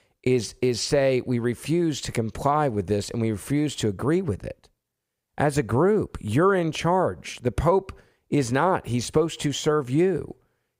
is, is say we refuse to comply with this and we refuse to agree with it as a group you're in charge the pope is not he's supposed to serve you